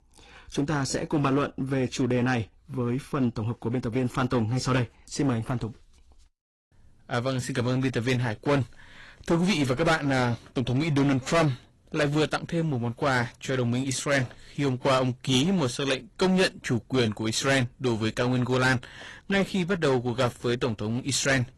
Chúng ta sẽ cùng bàn luận về chủ đề này với phần tổng hợp của biên tập viên Phan Tùng ngay sau đây. Xin mời anh Phan Tùng. À, vâng, xin cảm ơn biên tập viên Hải Quân. Thưa quý vị và các bạn, à, Tổng thống Mỹ Donald Trump lại vừa tặng thêm một món quà cho đồng minh Israel khi hôm qua ông ký một sắc lệnh công nhận chủ quyền của Israel đối với cao nguyên Golan ngay khi bắt đầu cuộc gặp với Tổng thống Israel